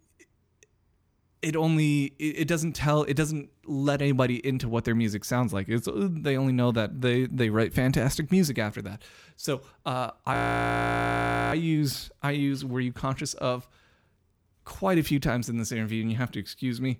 it only it doesn't tell it doesn't let anybody into what their music sounds like it's, they only know that they, they write fantastic music after that so uh, i use i use were you conscious of quite a few times in this interview and you have to excuse me